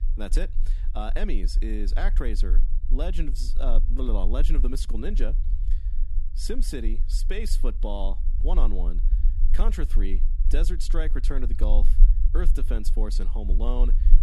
And that's it. Uh, Emmy's is Actraiser, Legend of, uh, blah, blah, Legend of the Mystical Ninja, SimCity, Space Football, One on One, Contra 3, Desert Strike, Return to the Gulf, Earth Defense Force, and Home Alone.